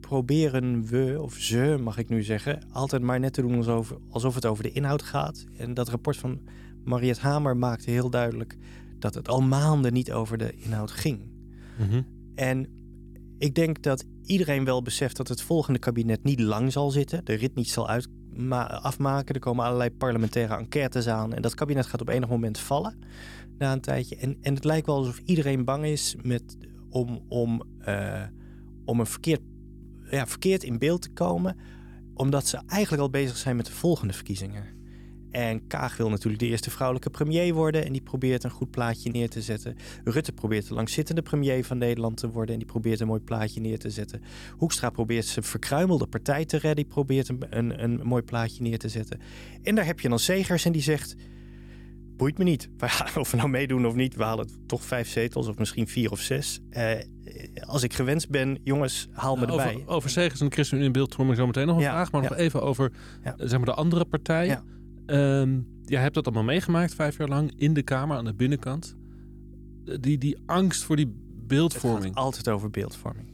proberen we, of ze, mag ik nu zeggen, altijd maar net te doen alsof, alsof het over de inhoud gaat. En dat rapport van Mariet Hamer maakte heel duidelijk dat het al maanden niet over de inhoud ging. Mm-hmm. En ik denk dat iedereen wel beseft dat het volgende kabinet niet lang zal zitten. De rit niet zal uitma- afmaken. Er komen allerlei parlementaire enquêtes aan. En dat kabinet gaat op enig moment vallen na een tijdje. En, en het lijkt wel alsof iedereen bang is met, om, om, uh, om een verkeerd, ja, verkeerd in beeld te komen. Omdat ze eigenlijk al bezig zijn met de volgende verkiezingen. En Kaag wil natuurlijk de eerste vrouwelijke premier worden. En die probeert een goed plaatje neer te zetten. Rutte probeert de langzittende premier van Nederland te worden. En die probeert een mooi plaatje neer te zetten. Hoekstra probeert zijn verkruimelde partij te redden. Die probeert een, een, een mooi plaatje neer te zetten. En daar heb je dan Segers en die zegt: boeit me niet. We gaan of we nou meedoen of niet. We halen toch vijf zetels. Of misschien vier of zes. Eh, als ik gewenst ben, jongens, haal me nou, erbij. Over Segers en, Zegers en de ChristenUnie in beeld ik zo meteen nog een ja, vraag. Maar nog ja. even over ja. zeg maar, de andere partij. Ja. Um, Jij ja, hebt dat allemaal meegemaakt vijf jaar lang in de kamer aan de binnenkant. Die, die angst voor die beeldvorming. Altijd over beeldvorming.